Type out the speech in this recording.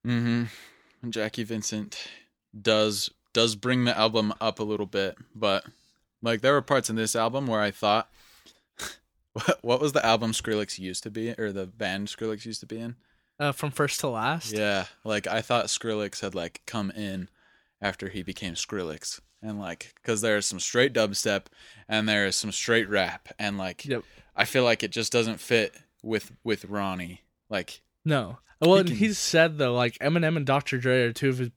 hmm Jackie Vincent does does bring the album up a little bit, but like there were parts in this album where I thought, what what was the album Skrillex used to be or the band Skrillex used to be in? Uh, from first to last. Yeah, like I thought Skrillex had like come in after he became Skrillex and like cuz there is some straight dubstep and there is some straight rap and like yep. I feel like it just doesn't fit with with Ronnie like no well he's can... he said though like Eminem and Dr. Dre are two of his